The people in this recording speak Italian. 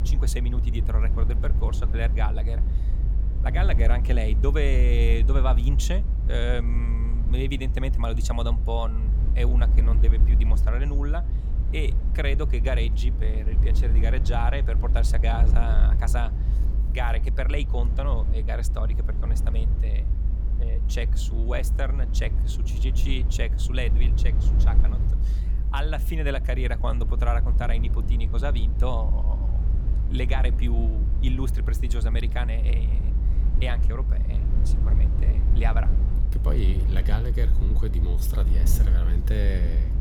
5-6 minuti dietro il record del percorso. Claire Gallagher, la Gallagher, anche lei dove, dove va a vince. Ehm, evidentemente, ma lo diciamo da un po'. N- è una che non deve più dimostrare nulla. E credo che gareggi per il piacere di gareggiare, per portarsi a casa, a casa gare che per lei contano e gare storiche. Perché, onestamente, eh, check su Western, check su CCC, check su Ledville, check su Chakanot. Alla fine della carriera, quando potrà raccontare ai nipotini cosa ha vinto, le gare più illustri e prestigiose americane e anche europee sicuramente le avrà. Che poi la Gallagher, comunque, dimostra di essere veramente